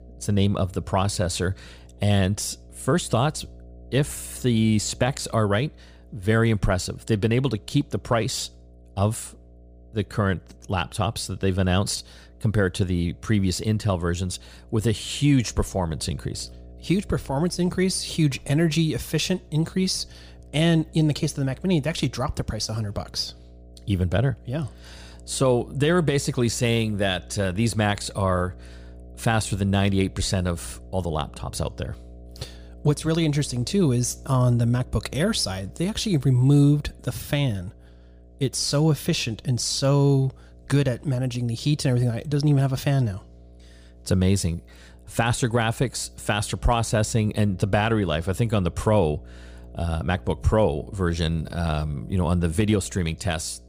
It's the name of the processor. And first thoughts, if the specs are right, very impressive. They've been able to keep the price of the current laptops that they've announced compared to the previous Intel versions with a huge performance increase. Huge performance increase, huge energy efficient increase. And in the case of the Mac Mini, they actually dropped the price 100 bucks. Even better. Yeah. So they're basically saying that uh, these Macs are faster than 98% of all the laptops out there what's really interesting too is on the macbook air side they actually removed the fan it's so efficient and so good at managing the heat and everything it doesn't even have a fan now it's amazing faster graphics faster processing and the battery life i think on the pro uh, macbook pro version um, you know on the video streaming tests